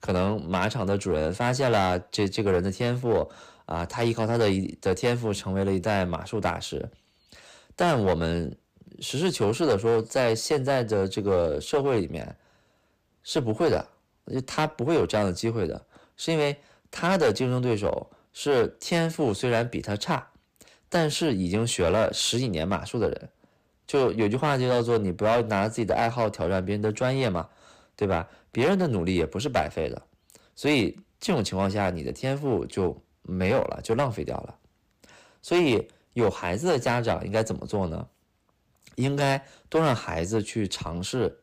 可能马场的主人发现了这这个人的天赋，啊，他依靠他的一的天赋成为了一代马术大师。但我们实事求是的说，在现在的这个社会里面是不会的，他不会有这样的机会的，是因为他的竞争对手是天赋虽然比他差，但是已经学了十几年马术的人。就有句话就叫做“你不要拿自己的爱好挑战别人的专业嘛，对吧？别人的努力也不是白费的，所以这种情况下，你的天赋就没有了，就浪费掉了。所以有孩子的家长应该怎么做呢？应该多让孩子去尝试